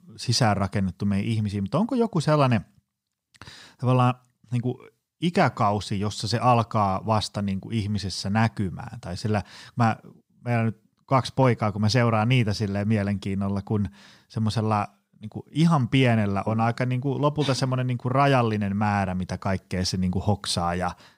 sisäänrakennettu meihin ihmisiin, mutta onko joku sellainen tavallaan niin kuin ikäkausi, jossa se alkaa vasta niin kuin ihmisessä näkymään. Tai sillä, mä, meillä on nyt kaksi poikaa, kun mä seuraan niitä mielenkiinnolla, kun niin kuin ihan pienellä on aika niin kuin lopulta sellainen niin kuin rajallinen määrä, mitä kaikkea se niin kuin hoksaa ja,